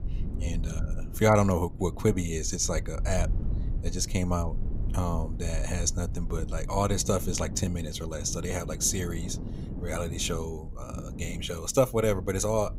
And if uh, y'all I don't know who, what Quibi is, it's like a app that just came out um, that has nothing but like all this stuff is like ten minutes or less. So they have like series, reality show, uh, game show stuff, whatever. But it's all